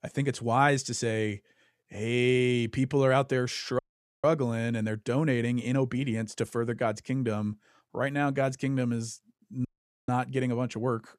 I think it's wise to say, hey, people are out there struggling and they're donating in obedience to further God's kingdom. Right now, God's kingdom is not getting a bunch of work